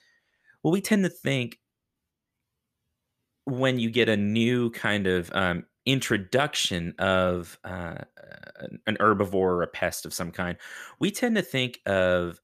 well, we tend to think. When you get a new kind of um, introduction of uh, an herbivore or a pest of some kind, we tend to think of